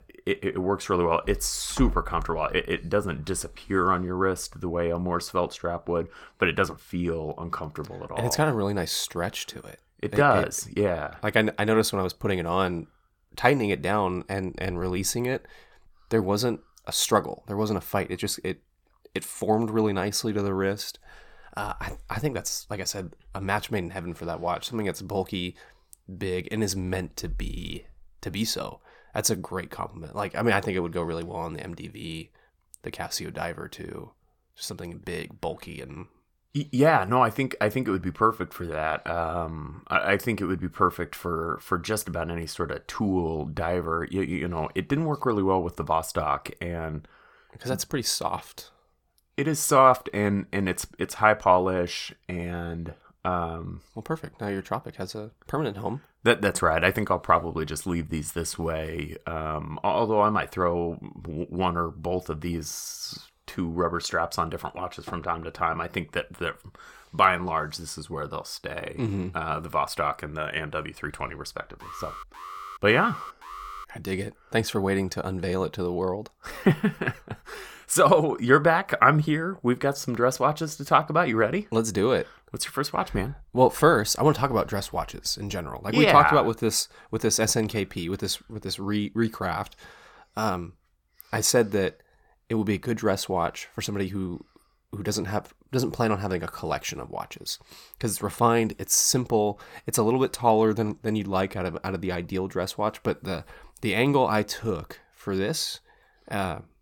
it, it works really well it's super comfortable it, it doesn't disappear on your wrist the way a more felt strap would but it doesn't feel uncomfortable at all and it's got a really nice stretch to it it, it does it, yeah like I, I noticed when i was putting it on tightening it down and and releasing it there wasn't a struggle there wasn't a fight it just it it formed really nicely to the wrist. Uh, I, I think that's like I said, a match made in heaven for that watch. Something that's bulky, big, and is meant to be to be so. That's a great compliment. Like I mean, I think it would go really well on the MDV, the Casio Diver too. Just something big, bulky, and yeah, no, I think I think it would be perfect for that. Um, I, I think it would be perfect for for just about any sort of tool diver. You you know, it didn't work really well with the Vostok and because that's pretty soft. It is soft and, and it's it's high polish and um, well perfect now your Tropic has a permanent home that that's right I think I'll probably just leave these this way um, although I might throw one or both of these two rubber straps on different watches from time to time I think that the, by and large this is where they'll stay mm-hmm. uh, the Vostok and the AMW 320 respectively so but yeah I dig it thanks for waiting to unveil it to the world. so you're back i'm here we've got some dress watches to talk about you ready let's do it what's your first watch man well first i want to talk about dress watches in general like yeah. we talked about with this with this snkp with this with this re-recraft um i said that it would be a good dress watch for somebody who who doesn't have doesn't plan on having a collection of watches because it's refined it's simple it's a little bit taller than than you'd like out of out of the ideal dress watch but the the angle i took for this uh